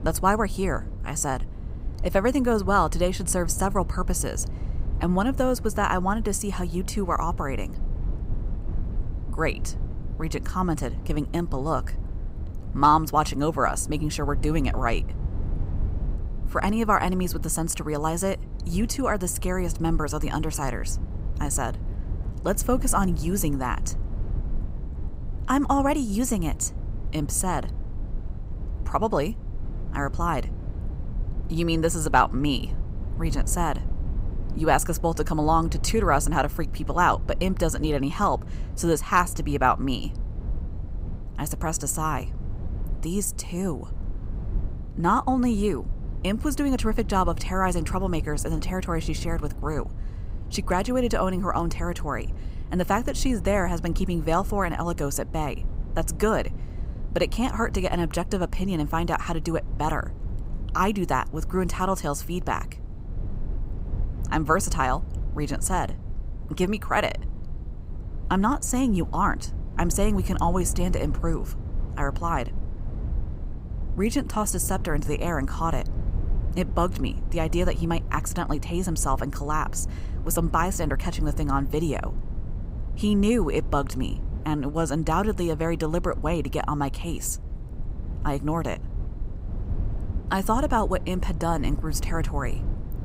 That's why we're here, I said. If everything goes well, today should serve several purposes, and one of those was that I wanted to see how you two were operating. Great, Regent commented, giving Imp a look. Mom's watching over us, making sure we're doing it right. For any of our enemies with the sense to realize it, you two are the scariest members of the Undersiders, I said. Let's focus on using that. I'm already using it, Imp said. Probably. I replied. You mean this is about me, Regent said. You ask us both to come along to tutor us on how to freak people out, but Imp doesn't need any help, so this has to be about me. I suppressed a sigh. These two. Not only you. Imp was doing a terrific job of terrorizing troublemakers in the territory she shared with Gru. She graduated to owning her own territory, and the fact that she's there has been keeping Valefor and Elegos at bay. That's good. But it can't hurt to get an objective opinion and find out how to do it better. I do that with Gru and Tattletail's feedback. I'm versatile, Regent said. Give me credit. I'm not saying you aren't. I'm saying we can always stand to improve, I replied. Regent tossed his scepter into the air and caught it. It bugged me, the idea that he might accidentally tase himself and collapse, with some bystander catching the thing on video. He knew it bugged me. And it was undoubtedly a very deliberate way to get on my case. I ignored it. I thought about what Imp had done in GRU's territory.